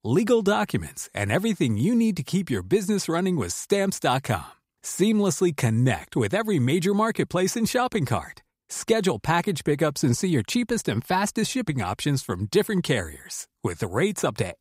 legal documents, and everything you need to keep your business running with Stamps.com seamlessly connect with every major marketplace and shopping cart. Schedule package pickups and see your cheapest and fastest shipping options from different carriers. With rates up to